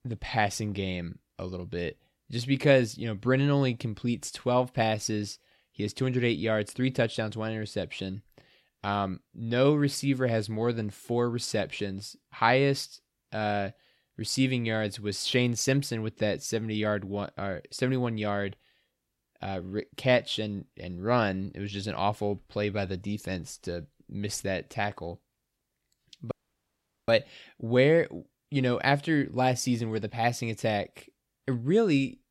the passing game a little bit. Just because, you know, Brennan only completes 12 passes. He has 208 yards, three touchdowns, one interception. Um, no receiver has more than four receptions. Highest uh, receiving yards was Shane Simpson with that seventy yard one or seventy one yard uh catch and, and run. It was just an awful play by the defense to miss that tackle. But where you know after last season, where the passing attack really